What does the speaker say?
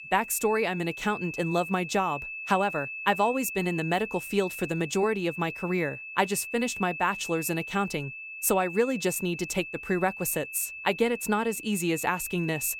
Backstory I'm an accountant and love my job. However, I've always been in the medical field for the majority of my career. I just finished my bachelor's in accounting. So I really just need to take the prerequisites. I get it's not as easy as asking this,